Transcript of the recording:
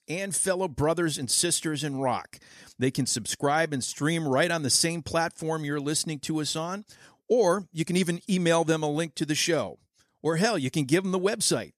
and fellow brothers and sisters in rock. They can subscribe and stream right on the same platform you're listening to us on, or you can even email them a link to the show. Or hell, you can give them the website.